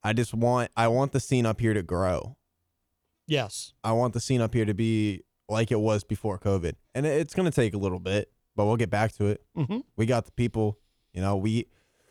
i just want i want the scene up here to grow yes i want the scene up here to be like it was before covid and it's gonna take a little bit but we'll get back to it mm-hmm. we got the people you know we